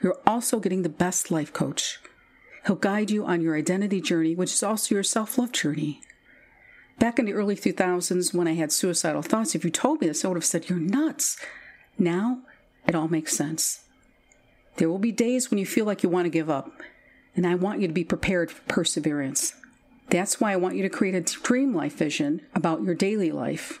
you're also getting the best life coach. He'll guide you on your identity journey, which is also your self love journey. Back in the early 2000s, when I had suicidal thoughts, if you told me this, I would have said, You're nuts. Now, it all makes sense. There will be days when you feel like you want to give up, and I want you to be prepared for perseverance. That's why I want you to create a dream life vision about your daily life,